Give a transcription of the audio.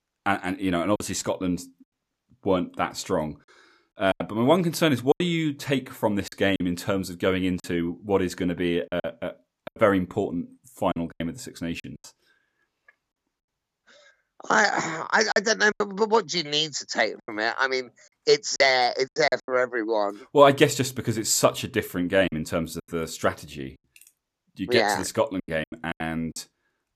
and, and you know and obviously scotland weren't that strong uh, but my one concern is what do you take from this game in terms of going into what is going to be a, a, a very important final game of the six nations I I don't know, but, but what do you need to take from it? I mean, it's there. It's there for everyone. Well, I guess just because it's such a different game in terms of the strategy, you get yeah. to the Scotland game, and